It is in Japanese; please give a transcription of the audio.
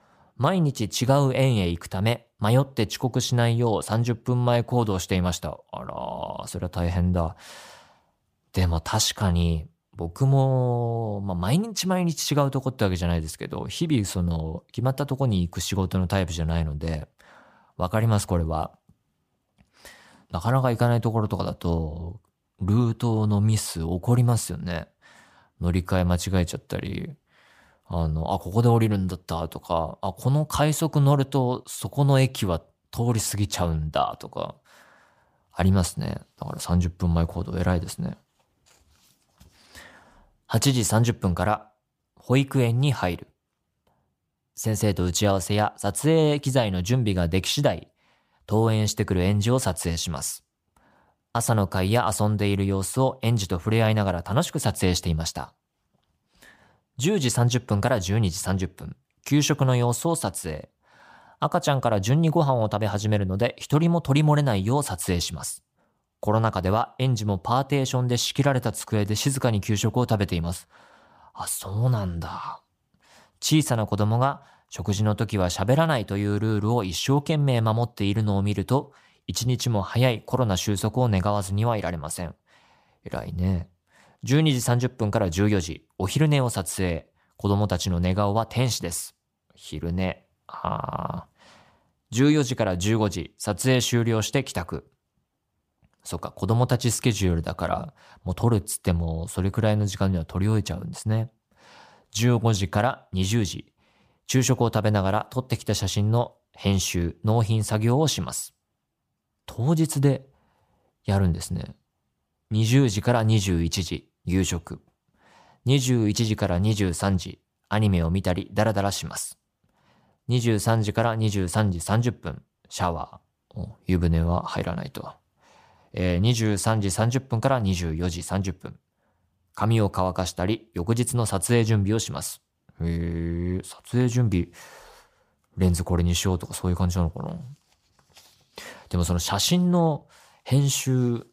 毎日違う園へ行くため、迷って遅刻しないよう30分前行動していました。あらー、それは大変だ。でも確かに、僕も、まあ、毎日毎日違うとこってわけじゃないですけど、日々その、決まったとこに行く仕事のタイプじゃないので、わかります、これは。なかなか行かないところとかだと、ルートのミス起こりますよね。乗り換え間違えちゃったり、あの、あ、ここで降りるんだったとか、あ、この快速乗るとそこの駅は通り過ぎちゃうんだとか、ありますね。だから30分前行動偉いですね。8時30分から保育園に入る。先生と打ち合わせや撮影機材の準備ができ次第、登園してくる園児を撮影します。朝の会や遊んでいる様子を園児と触れ合いながら楽しく撮影していました。10時30分から12時30分、給食の様子を撮影。赤ちゃんから順にご飯を食べ始めるので、一人も取り漏れないよう撮影します。コロナ禍では、園児もパーテーションで仕切られた机で静かに給食を食べています。あ、そうなんだ。小さな子供が食事の時は喋らないというルールを一生懸命守っているのを見ると、一日も早いコロナ収束を願わずにはいられません。偉いね。12時30分から14時、お昼寝を撮影。子供たちの寝顔は天使です。昼寝。ああ。14時から15時、撮影終了して帰宅。そうか、子供たちスケジュールだから、もう撮るっつっても、それくらいの時間には撮り終えちゃうんですね。15時から20時、昼食を食べながら撮ってきた写真の編集、納品作業をします。当日でやるんですね。20時から21時、夕食。21時から23時、アニメを見たり、だらだらします。23時から23時30分、シャワー。湯船は入らないと。えー、23時30分から24時30分。髪を乾かしたり、翌日の撮影準備をします。へ撮影準備、レンズこれにしようとかそういう感じなのかなでもその写真の編集